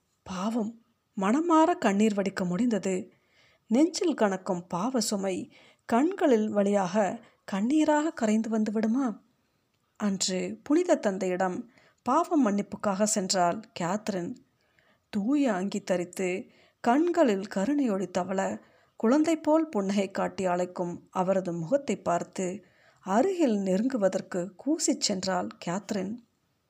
பாவம் மனம்மாற கண்ணீர் வடிக்க முடிந்தது நெஞ்சில் கணக்கும் பாவ சுமை கண்களில் வழியாக கண்ணீராக கரைந்து வந்துவிடுமா அன்று புனித தந்தையிடம் பாவம் மன்னிப்புக்காக சென்றால் கேத்ரின் தூய அங்கி தரித்து கண்களில் கருணையொடி தவள குழந்தை போல் புன்னகை காட்டி அழைக்கும் அவரது முகத்தை பார்த்து அருகில் நெருங்குவதற்கு கூசி சென்றால்